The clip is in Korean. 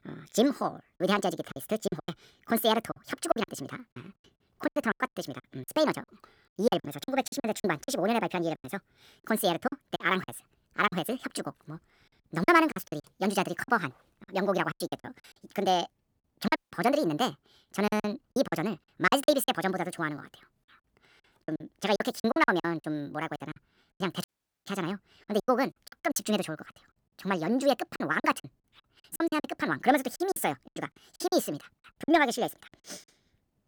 짐홀 어, 위대한 재즈 기타리스트 짐 홀의 콘스에르토 협주곡이란 뜻입니다. 아, 콘체르토랑 똑같은 뜻입니다. 음, 스페인어죠. 이 앨범에서 1970년대 중반 75년에 발표한 이 앨범에서 콘스에르토 데 아랑퀘즈. 아랑회즈 협주곡, 뭐 너무나 많은 가수들이, 연주자들이 커버한 명곡이라고 할수 있겠죠. 근데 정말 버전들이 있는데, 저는 이 버전을 마즈 데이비스의 버전보다도 좋아하는 것 같아요. 좀 제가 이렇게 긴곡 나오면 좀 뭐라고 해야 되나, 그냥 대충 이렇게 하잖아요. 근데 이 곡은 조금 집중해도 좋을 것 같아요. 정말 연주의 끝판 왕 같은. 섬세함의 끝판왕 그러면서도 힘이 있어요 연주가 힘이 있습니다 분명하게 실려있습니다